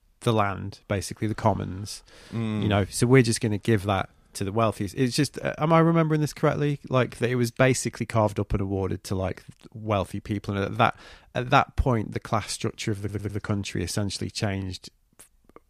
the land basically the commons mm. you know so we're just going to give that to the wealthy it's just am i remembering this correctly like that it was basically carved up and awarded to like wealthy people and at that at that point the class structure of the country essentially changed